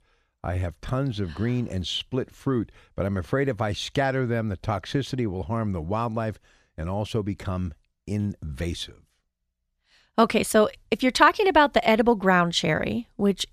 I have tons of green and split fruit, but I'm afraid if I scatter them, the toxicity will harm the wildlife and also become invasive. Okay, so if you're talking about the edible ground cherry, which